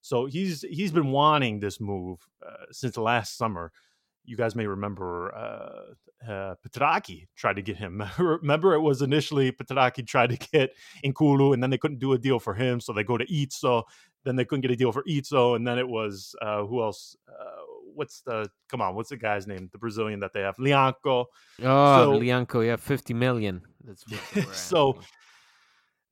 So he's he's been wanting this move uh, since last summer. You guys may remember uh, uh, Petrachi tried to get him. remember it was initially Petrachi tried to get Inkulu, and then they couldn't do a deal for him, so they go to so. Then they couldn't get a deal for Ito, and then it was uh, who else? Uh, what's the come on? What's the guy's name? The Brazilian that they have, Lianco. Oh, so, Lianco, yeah, fifty million. That's what so.